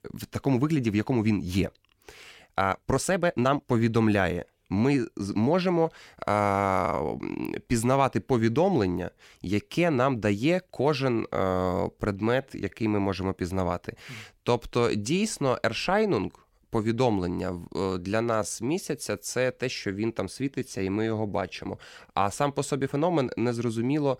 в такому вигляді, в якому він є, а, про себе нам повідомляє. Ми зможемо пізнавати повідомлення, яке нам дає кожен а, предмет, який ми можемо пізнавати. Тобто, дійсно, ершайнунг Повідомлення для нас місяця це те, що він там світиться, і ми його бачимо. А сам по собі феномен незрозуміло,